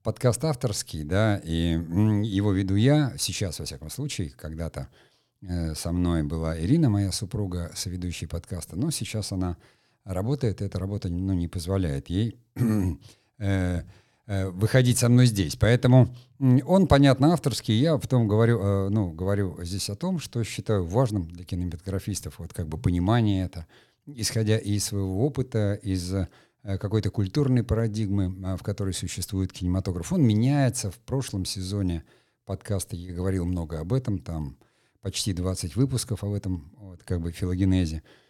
Подкаст авторский, да, и его веду я. Сейчас во всяком случае, когда-то э, со мной была Ирина, моя супруга, соведущий подкаста. Но сейчас она работает, и эта работа, ну, не позволяет ей э, э, выходить со мной здесь. Поэтому он, понятно, авторский. И я в том говорю, э, ну, говорю здесь о том, что считаю важным для кинематографистов вот как бы понимание это, исходя из своего опыта, из какой-то культурной парадигмы, в которой существует кинематограф. Он меняется. В прошлом сезоне подкаста я говорил много об этом, там почти 20 выпусков об этом, вот, как бы филогенезе.